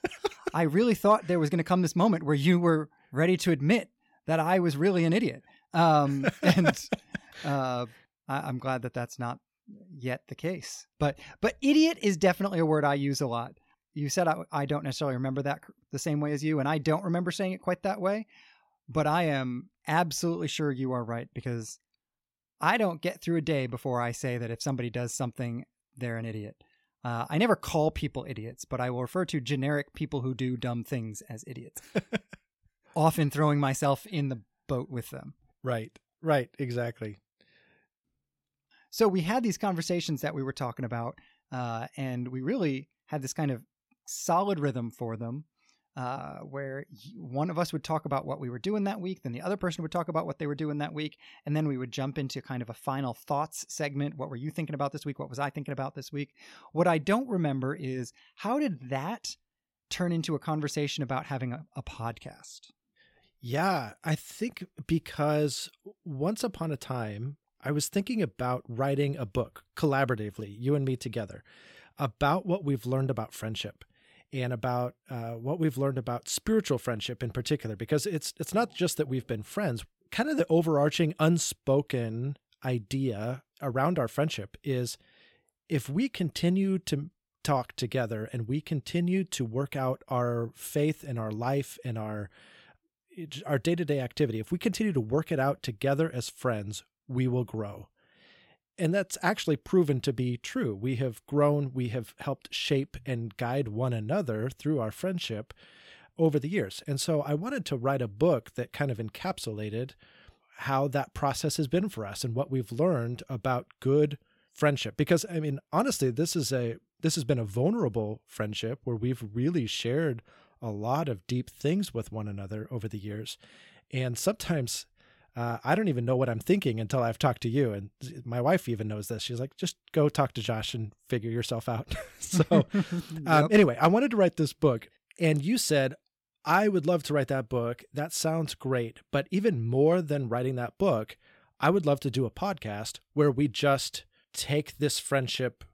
i really thought there was going to come this moment where you were ready to admit that i was really an idiot um, and uh, I, i'm glad that that's not yet the case but but idiot is definitely a word i use a lot you said I, I don't necessarily remember that the same way as you, and I don't remember saying it quite that way, but I am absolutely sure you are right because I don't get through a day before I say that if somebody does something, they're an idiot. Uh, I never call people idiots, but I will refer to generic people who do dumb things as idiots, often throwing myself in the boat with them. Right, right, exactly. So we had these conversations that we were talking about, uh, and we really had this kind of Solid rhythm for them, uh, where one of us would talk about what we were doing that week, then the other person would talk about what they were doing that week, and then we would jump into kind of a final thoughts segment. What were you thinking about this week? What was I thinking about this week? What I don't remember is how did that turn into a conversation about having a, a podcast? Yeah, I think because once upon a time, I was thinking about writing a book collaboratively, you and me together, about what we've learned about friendship. And about uh, what we've learned about spiritual friendship in particular, because it's, it's not just that we've been friends. Kind of the overarching unspoken idea around our friendship is if we continue to talk together and we continue to work out our faith and our life and our day to day activity, if we continue to work it out together as friends, we will grow and that's actually proven to be true we have grown we have helped shape and guide one another through our friendship over the years and so i wanted to write a book that kind of encapsulated how that process has been for us and what we've learned about good friendship because i mean honestly this is a this has been a vulnerable friendship where we've really shared a lot of deep things with one another over the years and sometimes uh, I don't even know what I'm thinking until I've talked to you. And my wife even knows this. She's like, just go talk to Josh and figure yourself out. so, yep. um, anyway, I wanted to write this book. And you said, I would love to write that book. That sounds great. But even more than writing that book, I would love to do a podcast where we just take this friendship